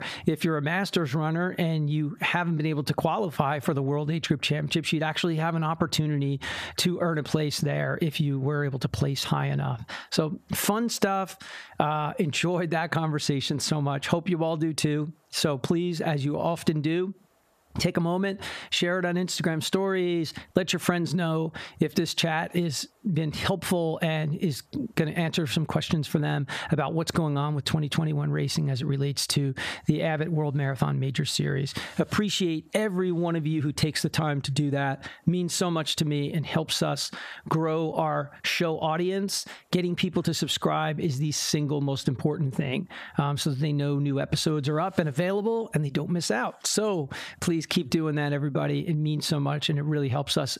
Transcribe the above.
if you're a master's runner and you haven't been able to qualify for the World Age Group Championships, you'd actually have an opportunity to earn a place there if you were able to place high enough. So, fun stuff. Uh, enjoyed that conversation so much. Hope you all do too. So, please, as you often do, take a moment, share it on Instagram stories, let your friends know if this chat is been helpful and is gonna answer some questions for them about what's going on with 2021 racing as it relates to the Abbott World Marathon major series. Appreciate every one of you who takes the time to do that. Means so much to me and helps us grow our show audience. Getting people to subscribe is the single most important thing um, so that they know new episodes are up and available and they don't miss out. So please keep doing that, everybody. It means so much and it really helps us